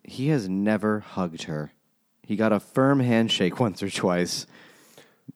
he has never hugged her. He got a firm handshake once or twice.